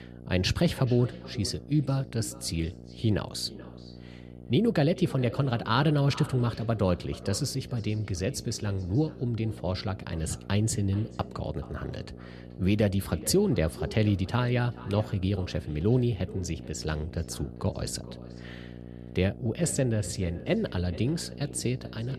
ein Sprechverbot schieße über das Ziel hinaus. Nino Galetti von der Konrad-Adenauer-Stiftung macht aber deutlich, dass es sich bei dem Gesetz bislang nur um den Vorschlag eines einzelnen Abgeordneten handelt. Weder die Fraktion der Fratelli d'Italia noch Regierungschefin Meloni hätten sich bislang dazu geäußert. Der US-Sender CNN allerdings erzählt eine